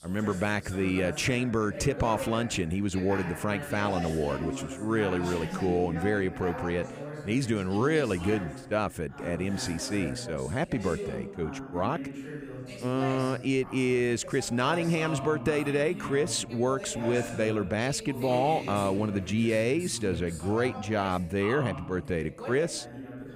i remember back the uh, chamber tip-off luncheon he was awarded the frank fallon award which was really really cool and very appropriate and he's doing really good stuff at, at mcc so happy birthday coach brock uh, it is Chris Nottingham's birthday today. Chris works with Baylor basketball. Uh, one of the GAs does a great job there. Happy birthday to Chris.